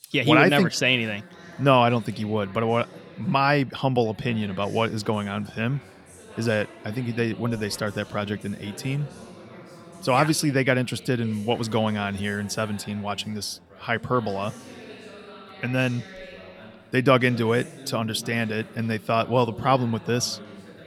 yeah, he would I never think, say anything. No, I don't think he would. But what, my humble opinion about what is going on with him is that I think they, when did they start that project? In 18? So yeah. obviously they got interested in what was going on here in 17, watching this hyperbola. And then they dug into it to understand it. And they thought, well, the problem with this